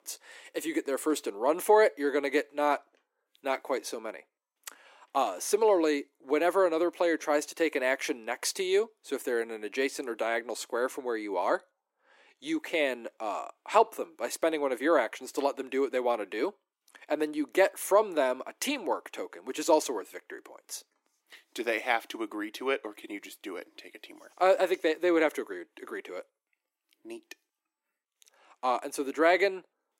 If you get there first and run for it, you're gonna get not not quite so many. Uh, similarly, whenever another player tries to take an action next to you, so if they're in an adjacent or diagonal square from where you are, you can uh, help them by spending one of your actions to let them do what they want to do and then you get from them a teamwork token which is also worth victory points. Do they have to agree to it, or can you just do it and take a teamwork? I, I think they, they would have to agree agree to it. Neat. Uh, and so the dragon